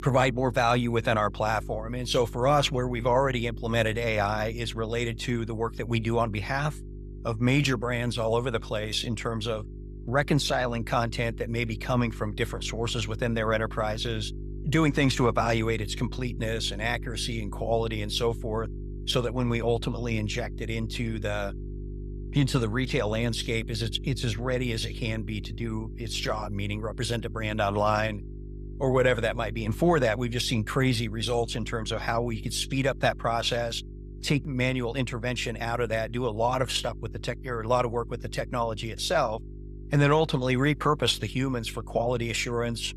provide more value within our platform. And so for us, where we've already implemented AI is related to the work that we do on behalf of major brands all over the place in terms of reconciling content that may be coming from different sources within their enterprises, doing things to evaluate its completeness and accuracy and quality and so forth. So that when we ultimately inject it into the into the retail landscape is it's it's as ready as it can be to do its job, meaning represent a brand online or whatever that might be. And for that, we've just seen crazy results in terms of how we could speed up that process, take manual intervention out of that, do a lot of stuff with the tech or a lot of work with the technology itself. And then ultimately repurpose the humans for quality assurance,